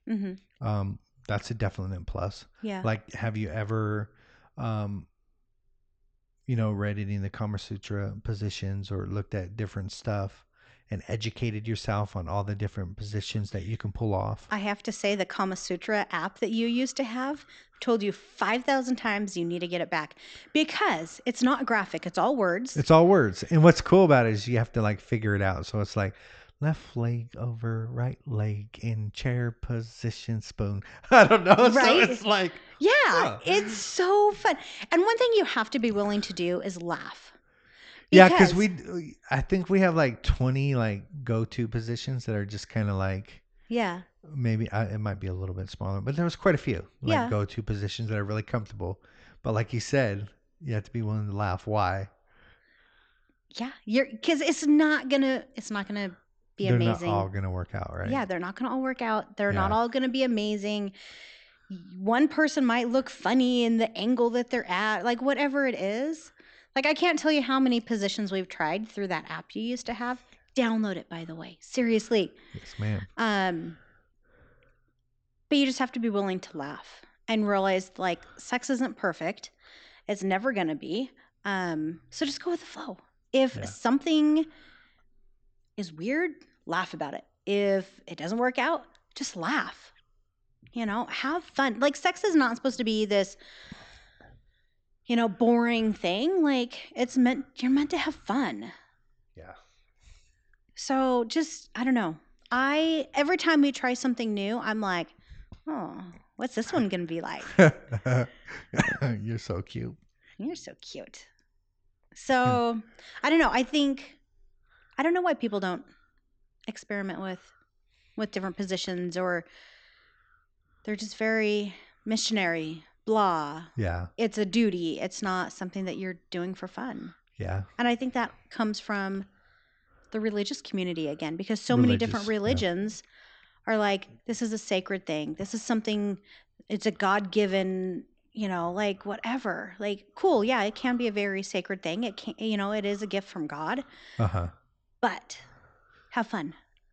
Um, that's a definite plus. Yeah. Like, have you ever, um, you know, read any the Kama sutra positions or looked at different stuff? and educated yourself on all the different positions that you can pull off. I have to say the Kama Sutra app that you used to have told you 5000 times you need to get it back because it's not graphic, it's all words. It's all words. And what's cool about it is you have to like figure it out. So it's like left leg over right leg in chair position spoon. I don't know, right? so it's like Yeah, huh. it's so fun. And one thing you have to be willing to do is laugh. Because yeah, because we, I think we have like twenty like go to positions that are just kind of like yeah maybe it might be a little bit smaller, but there was quite a few like yeah. go to positions that are really comfortable. But like you said, you have to be willing to laugh. Why? Yeah, you're because it's not gonna it's not gonna be they're amazing. Not all gonna work out, right? Yeah, they're not gonna all work out. They're yeah. not all gonna be amazing. One person might look funny in the angle that they're at, like whatever it is. Like, I can't tell you how many positions we've tried through that app you used to have. Download it, by the way. Seriously. Yes, ma'am. Um, but you just have to be willing to laugh and realize, like, sex isn't perfect. It's never going to be. Um, so just go with the flow. If yeah. something is weird, laugh about it. If it doesn't work out, just laugh. You know, have fun. Like, sex is not supposed to be this you know boring thing like it's meant you're meant to have fun yeah so just i don't know i every time we try something new i'm like oh what's this one going to be like you're so cute you're so cute so i don't know i think i don't know why people don't experiment with with different positions or they're just very missionary blah, yeah, it's a duty. It's not something that you're doing for fun. Yeah. and I think that comes from the religious community again, because so religious, many different religions yeah. are like, this is a sacred thing. This is something it's a God-given, you know, like whatever. Like, cool, yeah, it can be a very sacred thing. It can you know, it is a gift from God. Uh-huh. But have fun